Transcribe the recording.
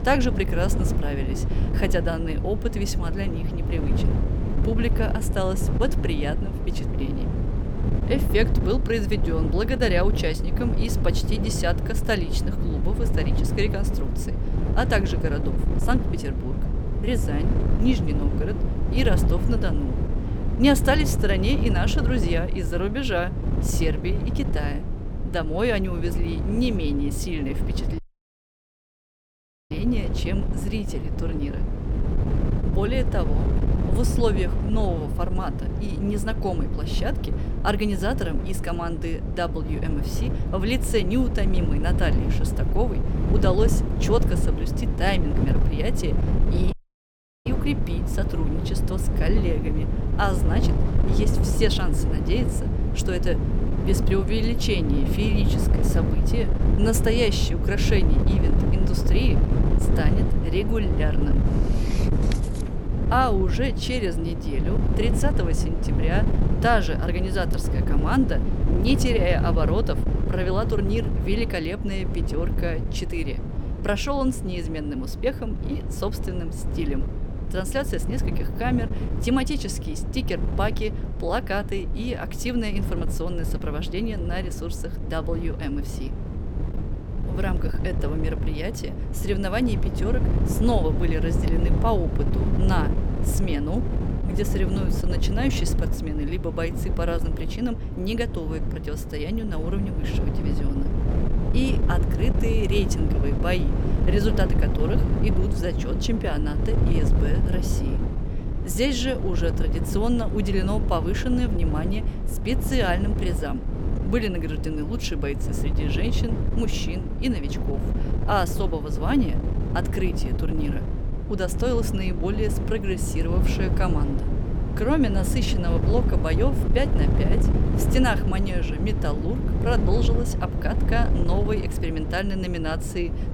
также прекрасно справились, хотя данный опыт весьма для них весьма непривычен публика осталась под приятным впечатлением. Эффект был произведен благодаря участникам из почти десятка столичных клубов исторической реконструкции, а также городов Санкт-Петербург, Рязань, Нижний Новгород и Ростов-на-Дону. Не остались в стороне и наши друзья из-за рубежа – Сербии и Китая. Домой они увезли не менее сильные впечатления, чем зрители турнира. Более того, в условиях нового формата и незнакомой площадки организаторам из команды WMFC в лице неутомимой Натальи Шестаковой удалось четко соблюсти тайминг мероприятия и укрепить сотрудничество с коллегами. А значит, есть все шансы надеяться, что это без преувеличения феерическое событие, настоящее украшение ивент-индустрии станет регулярным. А уже через неделю, 30 сентября, та же организаторская команда, не теряя оборотов, провела турнир ⁇ Великолепная пятерка-4 ⁇ Прошел он с неизменным успехом и собственным стилем. Трансляция с нескольких камер, тематический стикер, паки, плакаты и активное информационное сопровождение на ресурсах WMFC. В рамках этого мероприятия соревнования пятерок снова были разделены по опыту на смену, где соревнуются начинающие спортсмены, либо бойцы по разным причинам, не готовые к противостоянию на уровне высшего дивизиона. И открытые рейтинговые бои, результаты которых идут в зачет чемпионата ИСБ России. Здесь же уже традиционно уделено повышенное внимание специальным призам. Были награждены лучшие бойцы среди женщин, мужчин и новичков. А особого звания – открытие турнира удостоилась наиболее спрогрессировавшая команда. Кроме насыщенного блока боев 5 на 5, в стенах манежа «Металлург» продолжилась обкатка новой экспериментальной номинации